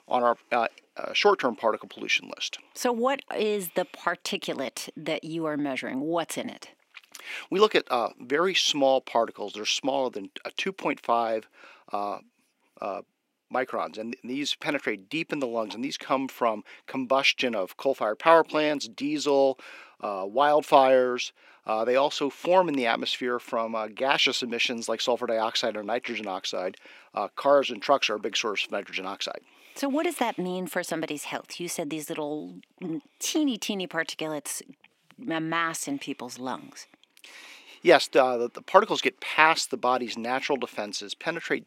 on our uh, short-term particle pollution list. So what is the particulate that you are measuring? What's in it? We look at uh, very small particles they're smaller than a 2.5 uh, uh, microns and, th- and these penetrate deep in the lungs and these come from combustion of coal-fired power plants, diesel, uh, wildfires. Uh, they also form in the atmosphere from uh, gaseous emissions like sulfur dioxide or nitrogen oxide. Uh, cars and trucks are a big source of nitrogen oxide so what does that mean for somebody's health you said these little teeny teeny particulates a mass in people's lungs yes the, the particles get past the body's natural defenses penetrate